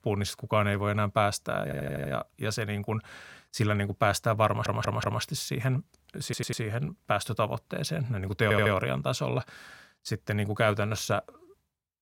niin kukaan ei voi enää päästää. Ja, ja se niin kuin, sillä niin kuin päästään varmasti siihen, siihen päästötavoitteeseen niin kuin teorian tasolla. Sitten niin kuin käytännössä